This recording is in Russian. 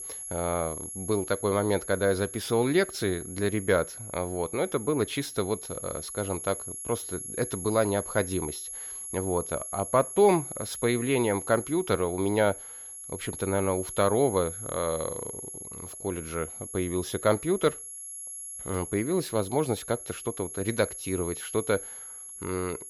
э, был такой момент, когда я записывал лекции для ребят. Вот, но это было чисто, вот, скажем так, просто это была необходимость. Вот, а потом с появлением компьютера у меня, в общем-то, наверное, у второго э, в колледже появился компьютер. Появилась возможность как-то что-то вот редактировать, что-то